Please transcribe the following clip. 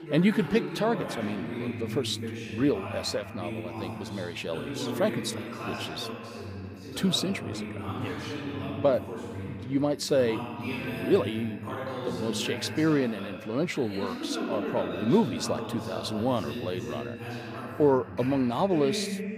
and you could pick targets. I mean, the first real SF novel I think was Mary Shelley's Frankenstein, which is two centuries ago. Yes. But you might say, really, the most Shakespearean and influential works are probably movies like 2001 or Blade Runner. Or among novelists,